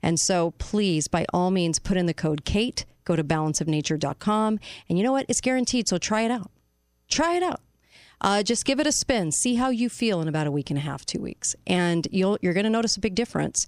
And so, please, by all means, put in the code KATE, go to balanceofnature.com. And you know what? It's guaranteed. So, try it out. Try it out. Uh, just give it a spin see how you feel in about a week and a half two weeks and you'll you're going to notice a big difference